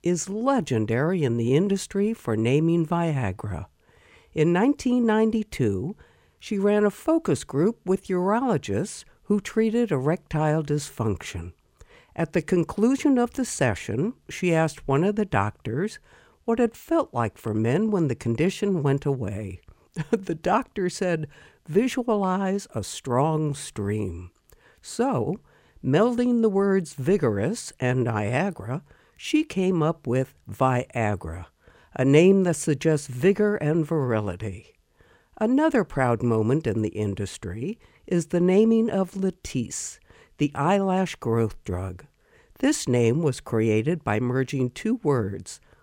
is legendary in the industry for naming viagra. in 1992 she ran a focus group with urologists who treated erectile dysfunction. at the conclusion of the session she asked one of the doctors what it felt like for men when the condition went away the doctor said visualize a strong stream so melding the words vigorous and niagara she came up with viagra a name that suggests vigor and virility another proud moment in the industry is the naming of latisse the eyelash growth drug this name was created by merging two words